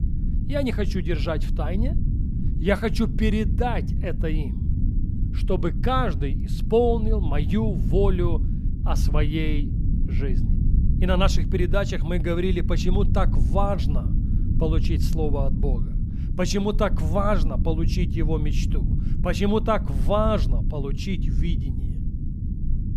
Я не хочу держать в тайне, я хочу передать это им, чтобы каждый исполнил мою волю о своей жизни. И на наших передачах мы говорили, почему так важно получить Слово от Бога. Почему так важно получить Его мечту. Почему так важно получить видение.